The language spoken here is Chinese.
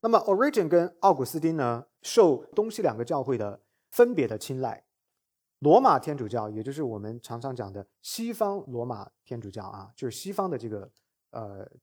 那么，Origin 跟奥古斯丁呢，受东西两个教会的分别的青睐。罗马天主教，也就是我们常常讲的西方罗马天主教啊，就是西方的这个呃